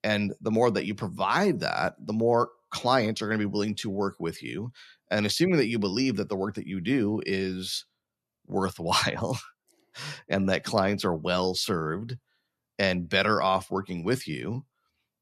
And the more that you provide that, the more clients are going to be willing to work with you. And assuming that you believe that the work that you do is worthwhile and that clients are well served and better off working with you